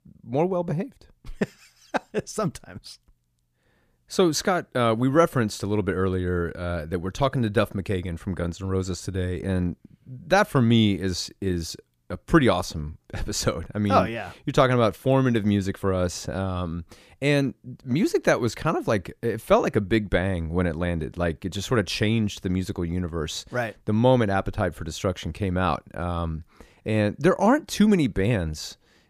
more well behaved sometimes so scott uh, we referenced a little bit earlier uh, that we're talking to duff mckagan from guns n' roses today and that for me is is a pretty awesome episode. I mean, oh, yeah. you're talking about formative music for us, um, and music that was kind of like it felt like a big bang when it landed. Like it just sort of changed the musical universe. Right. The moment Appetite for Destruction came out, um, and there aren't too many bands